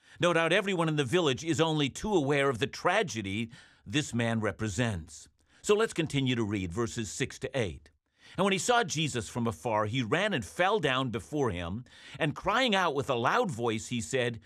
No doubt everyone in the village is only too aware of the tragedy this man represents. So let's continue to read verses 6 to 8. And when he saw Jesus from afar, he ran and fell down before him. And crying out with a loud voice, he said,